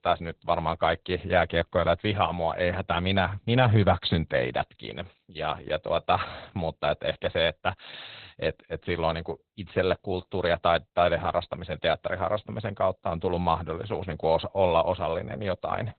Nyt varmaan kaikki jääkiekkoilla, että vihaa mua, eihän tämä minä, minä hyväksyn teidätkin. Ja, ja tuota, mutta ehkä se, että et, et silloin niin kuin itselle kulttuuri- ja taide- taideharrastamisen, teatteriharrastamisen kautta on tullut mahdollisuus niin kuin osa- olla osallinen jotain,